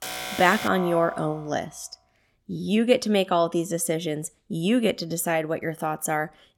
back on your own list. You get to make all of these decisions. You get to decide what your thoughts are.